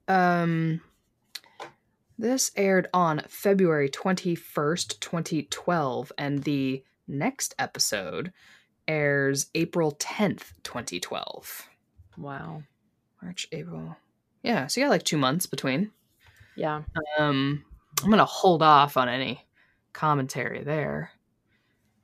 um, this aired on February 21st, 2012, and the next episode airs April 10th, 2012. Wow, March, April, yeah, so you got like two months between, yeah. Um, I'm gonna hold off on any commentary there